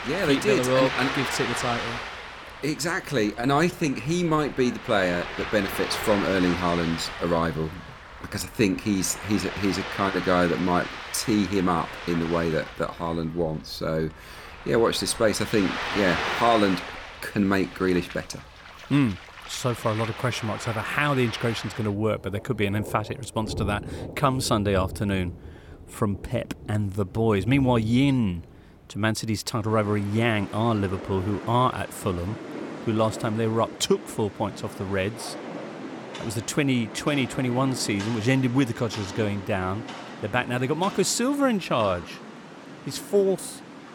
Yeah, Keith they Villa did. give the title. Exactly. And I think he might be the player that benefits from Erling Haaland's arrival because I think he's he's, he's, a, he's a kind of guy that might tee him up in the way that, that Haaland wants. So, yeah, watch this space. I think, yeah, Haaland can make Grealish better. Hmm. So far, a lot of question marks over how the integration is going to work, but there could be an emphatic response to that come Sunday afternoon from Pep and the boys. Meanwhile, Yin to Man City's title rival Yang are Liverpool, who are at Fulham, who last time they were up took four points off the Reds. That was the 2020 21 season, which ended with the coaches going down. They're back now. They've got Marco Silver in charge, his fourth